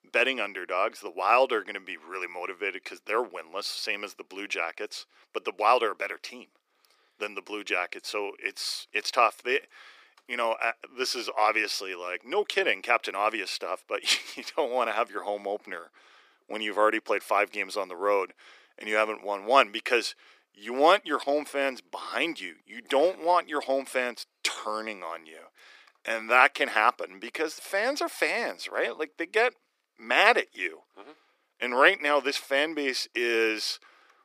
betting underdogs. The Wild are going to be really motivated because they're winless, same as the Blue Jackets, but the Wild are a better team than the Blue Jackets. So it's, it's tough. They you know this is obviously like no kidding captain obvious stuff but you don't want to have your home opener when you've already played 5 games on the road and you haven't won one because you want your home fans behind you you don't want your home fans turning on you and that can happen because fans are fans right like they get mad at you uh-huh. and right now this fan base is